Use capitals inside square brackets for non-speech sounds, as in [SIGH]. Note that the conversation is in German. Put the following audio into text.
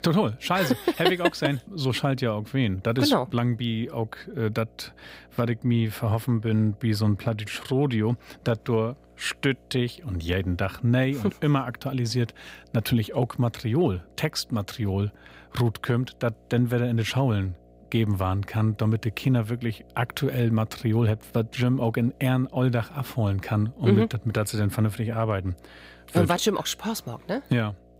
Total, scheiße. Heavy [LAUGHS] auch sein, so schallt ja auch wen. Das genau. ist lang wie auch, äh, das, was ich mir verhoffen bin, wie so ein plattisch rodio das du stüttig und jeden Tag neu und [LAUGHS] immer aktualisiert natürlich auch Material, Textmaterial, rutscht kommt, das denn wer da in die Schaulen geben werden kann, damit die Kinder wirklich aktuell Material hätten, was Jim auch in ehren Oldach abholen kann und um mhm. mit dazu dann vernünftig arbeiten. Und wird. was Jim auch Spaß macht, ne? Ja.